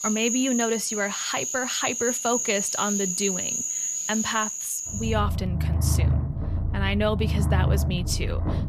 Or maybe you notice you are hyper, hyper focused on the doing. Empaths, we often consume. And I know because that was me too,